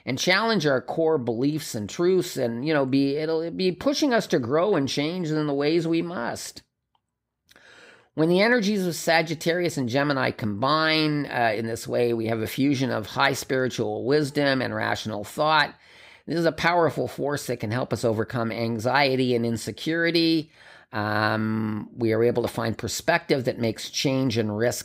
and challenge our core beliefs and truths, and you know, be, it'll be pushing us to grow and change in the ways we must. When the energies of Sagittarius and Gemini combine uh, in this way, we have a fusion of high spiritual wisdom and rational thought. This is a powerful force that can help us overcome anxiety and insecurity. Um, we are able to find perspective that makes change and